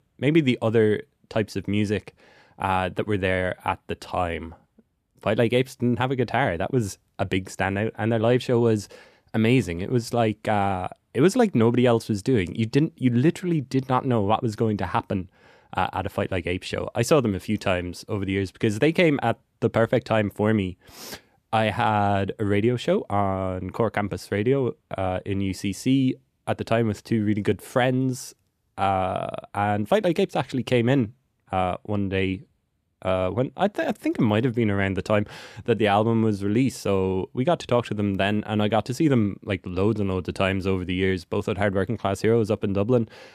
maybe the other types of music uh, that were there at the time. Fight Like Apes didn't have a guitar; that was a big standout, and their live show was amazing. It was like. Uh, it was like nobody else was doing you didn't. You literally did not know what was going to happen uh, at a fight like ape show i saw them a few times over the years because they came at the perfect time for me i had a radio show on core campus radio uh, in ucc at the time with two really good friends uh, and fight like apes actually came in uh, one day uh, when I, th- I think it might have been around the time that the album was released, so we got to talk to them then, and I got to see them like loads and loads of times over the years, both at Hard Working Class Heroes up in Dublin